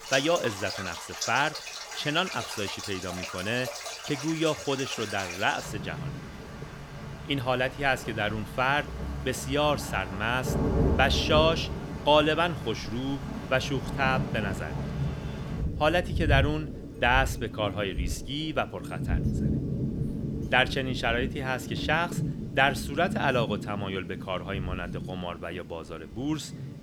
و یا عزت نفس فرد چنان افزایشی پیدا میکنه که گویا خودش رو در رأس جهان می این حالتی هست که در اون فرد بسیار سرمست، بشاش، غالبا خوشرو و شوختب به نظر میاد. حالتی که در اون دست به کارهای ریسکی و پرخطر میزنه. در چنین شرایطی هست که شخص در صورت علاقه و تمایل به کارهای مانند قمار و یا بازار بورس